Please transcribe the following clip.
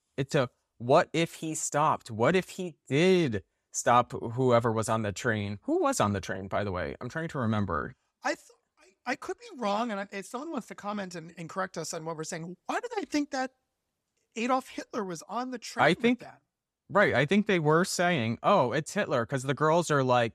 It's a what if he stopped. What if he did stop? Whoever was on the train, who was on the train, by the way, I'm trying to remember. I th- I could be wrong, and if someone wants to comment and, and correct us on what we're saying, why did I think that Adolf Hitler was on the train? I think with that right. I think they were saying, oh, it's Hitler, because the girls are